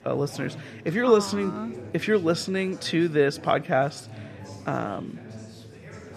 uh, listeners. If you're Aww. listening, if you're listening to this podcast, um,